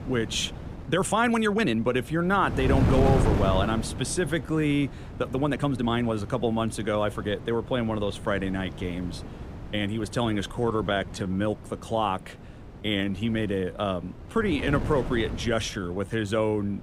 which they're fine when you're winning, but if you're not, they don't go over well. And I'm specifically the, the one that comes to mind was a couple of months ago. I forget. They were playing one of those Friday night games, and he was telling his quarterback to milk the clock. And he made a um, pretty inappropriate gesture with his own